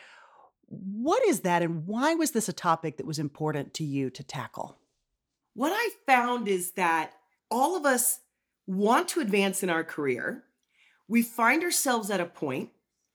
What is that, and why was this a topic that was important to you to tackle? What I found is that all of us want to advance in our career. We find ourselves at a point,